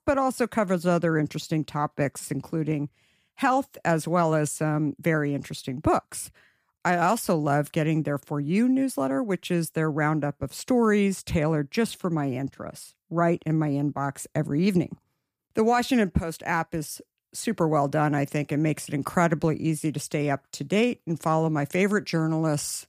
but also covers other interesting topics including health as well as some very interesting books i also love getting their for you newsletter which is their roundup of stories tailored just for my interests right in my inbox every evening the washington post app is super well done i think it makes it incredibly easy to stay up to date and follow my favorite journalists